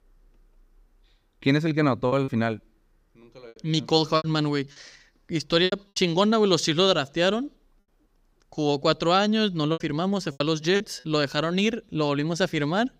¿Quién es el que anotó al final? Nunca había... Nicole Hartman, güey. Historia chingona, güey. Los chicos lo draftearon. Jugó cuatro años, no lo firmamos, se fue a los Jets, lo dejaron ir, lo volvimos a firmar